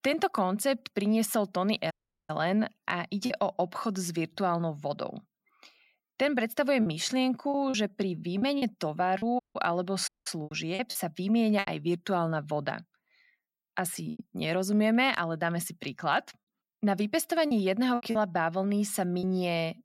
Tento koncept priniesol Tony Ellen a ide o obchod s virtuálnou vodou. Ten predstavuje myšlienku, že pri výmene tovaru alebo služieb sa vymieňa aj virtuálna voda. Asi nerozumieme, ale dáme si príklad. Na vypestovanie jedného kila bávlny sa minie